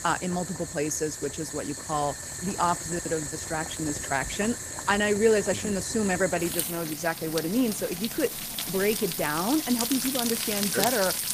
uh, in multiple places, which is what you call the opposite of distraction is traction. And I realized I mm-hmm. shouldn't assume everybody just knows exactly what it means. So if you could break it down and helping people understand sure. better